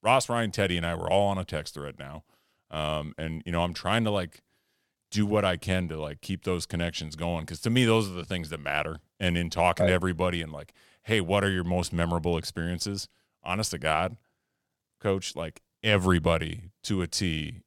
Ross, Ryan, Teddy, and I were all on a text thread now. Um, and, you know, I'm trying to like do what I can to like keep those connections going. Cause to me, those are the things that matter. And in talking right. to everybody and like, hey, what are your most memorable experiences? Honest to God, coach, like everybody to a T